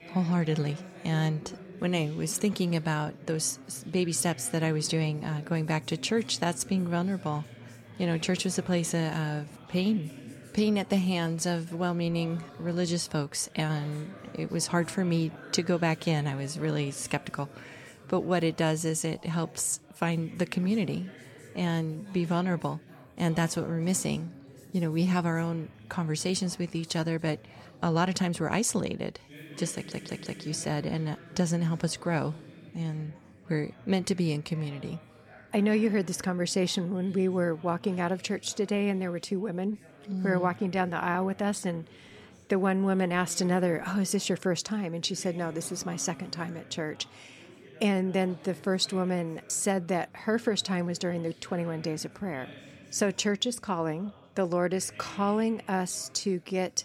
wholeheartedly. And when I was thinking about those baby steps that I was doing, uh, going back to church, that's being vulnerable you know church was a place of pain pain at the hands of well-meaning religious folks and it was hard for me to go back in i was really skeptical but what it does is it helps find the community and be vulnerable and that's what we're missing you know we have our own conversations with each other but a lot of times we're isolated just like you said and it doesn't help us grow and we're meant to be in community I know you heard this conversation when we were walking out of church today, and there were two women mm. who were walking down the aisle with us. And the one woman asked another, Oh, is this your first time? And she said, No, this is my second time at church. And then the first woman said that her first time was during the 21 days of prayer. So, church is calling. The Lord is calling us to get